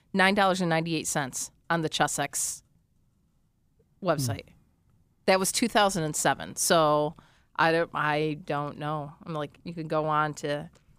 $9.98 on the Chessex website. Mm. That was 2007. So, I don't I don't know. I'm like you can go on to